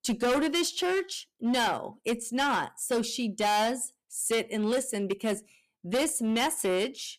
to go to this church? No, it's not. So she does sit and listen because this message